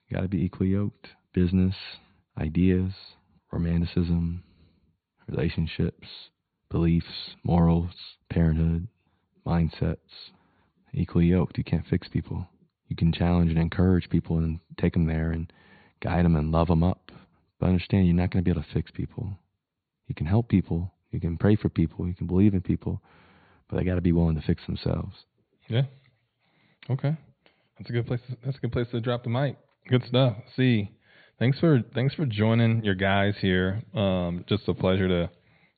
Got to be equally yoked: business, ideas, romanticism, relationships, beliefs, morals, parenthood, mindsets equally yoked you can't fix people you can challenge and encourage people and take them there and guide them and love them up but understand you're not going to be able to fix people you can help people you can pray for people you can believe in people but they got to be willing to fix themselves yeah okay that's a good place to, that's a good place to drop the mic good stuff see thanks for thanks for joining your guys here um just a pleasure to